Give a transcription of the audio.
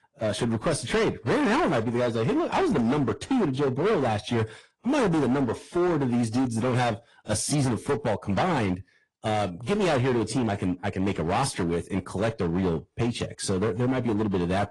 uh, should request a trade. Brandon Allen might be the guy who's like, "Hey, look, I was the number 2 to Joe Burrow last year. I'm not going to be the number 4 to these dudes that don't have a season of football combined. Uh, get me out of here to a team I can I can make a roster with and collect a real paycheck." So there, there might be a little bit of that